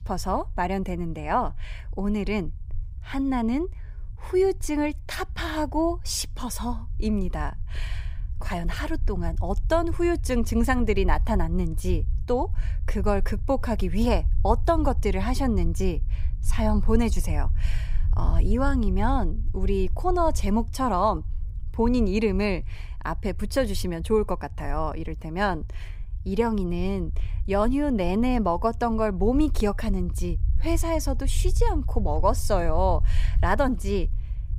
마련되는데요 오늘은 한나는 후유증을 타파하고 싶어서입니다 과연 하루 동안 어떤 후유증 증상들이 나타났는지 또 그걸 극복하기 위해 어떤 것들을 하셨는지 사연 보내주세요 어, 이왕이면 우리 코너 제목처럼 본인 이름을 앞에 붙여주시면 좋을 것 같아요. 이를테면 이령이는 연휴 내내 먹었던 걸 몸이 기억하는지 회사에서도 쉬지 않고 먹었어요. 라던지